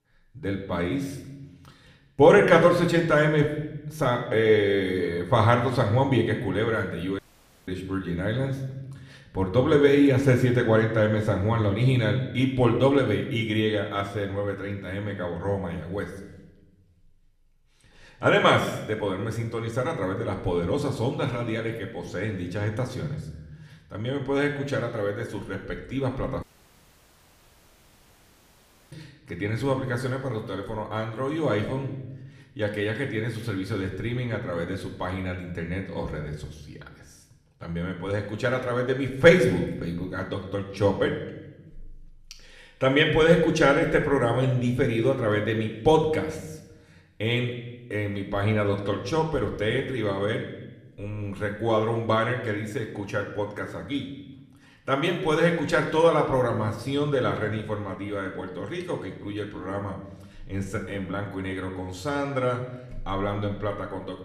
Del país, por el 1480M Fajardo San Juan, Vieques Culebra, de US British Virgin Islands, por WIAC740M San Juan, la original, y por WYAC930M Cabo Roma, Mayagüez. Además de poderme sintonizar a través de las poderosas ondas radiales que poseen dichas estaciones, también me puedes escuchar a través de sus respectivas plataformas que tienen sus aplicaciones para su teléfono Android o iPhone y aquellas que tienen su servicio de streaming a través de sus páginas de internet o redes sociales. También me puedes escuchar a través de mi Facebook, Facebook al Dr. Chopper. También puedes escuchar este programa en diferido a través de mi podcast en, en mi página Dr. Chopper. usted entra y va a ver un recuadro, un banner que dice escuchar podcast aquí. También puedes escuchar toda la programación de la red informativa de Puerto Rico, que incluye el programa en blanco y negro con Sandra, Hablando en Plata con